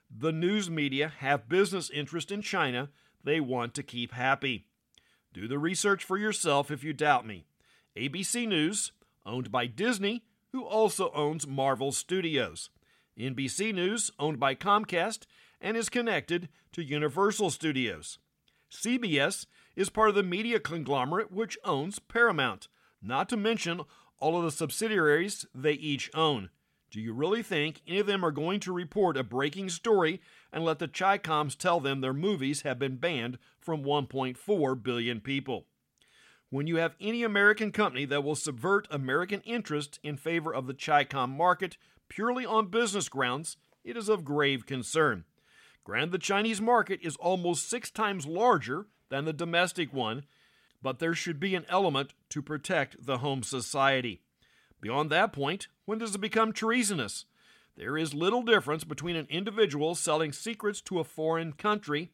the news media have business interest in China, they want to keep happy. Do the research for yourself if you doubt me. ABC News, owned by Disney, who also owns Marvel Studios. NBC News, owned by Comcast and is connected to Universal Studios. CBS is part of the media conglomerate which owns Paramount, not to mention all of the subsidiaries they each own. Do you really think any of them are going to report a breaking story and let the Chaicoms tell them their movies have been banned from 1.4 billion people? When you have any American company that will subvert American interests in favor of the Chaicom market purely on business grounds, it is of grave concern. Grand the Chinese market is almost 6 times larger than the domestic one, but there should be an element to protect the home society. Beyond that point, when does it become treasonous? There is little difference between an individual selling secrets to a foreign country